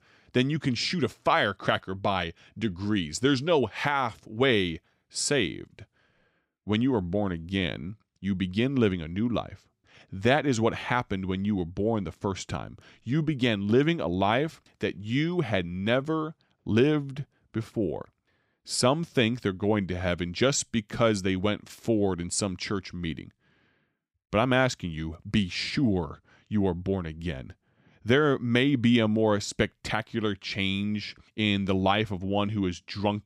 than you can shoot a firecracker by degrees. There's no halfway saved. When you are born again, you begin living a new life. That is what happened when you were born the first time. You began living a life that you had never lived before. Some think they're going to heaven just because they went forward in some church meeting. But I'm asking you be sure you are born again. There may be a more spectacular change in the life of one who is